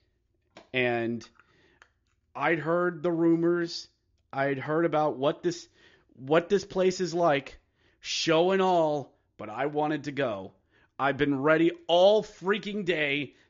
and i'd heard the rumors i'd heard about what this what this place is like show and all but i wanted to go i have been ready all freaking day